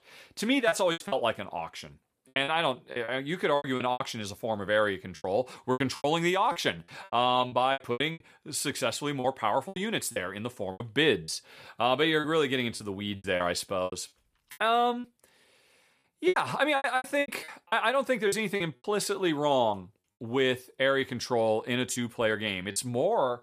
To me, that's always felt like an auction. And I don't, you could argue an auction is a form of area control. We're controlling the auction um, by putting successfully more powerful units there in the form of bids. Uh, but you're really getting into the weeds there, I suppose. Um, yeah, I mean, I, I think, I, I don't think there's anything implicitly wrong. With area control in a two-player game, it's more